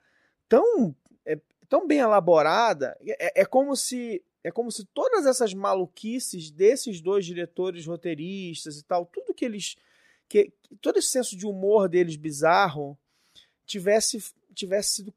tão, é, tão bem elaborada é, é como se é como se todas essas maluquices desses dois diretores roteiristas e tal tudo que eles que, todo esse senso de humor deles bizarro tivesse tivesse